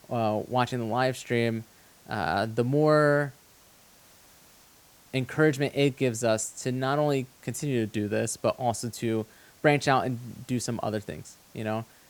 uh, watching the live stream uh, the more encouragement it gives us to not only continue to do this but also to branch out and do some other things you know uh,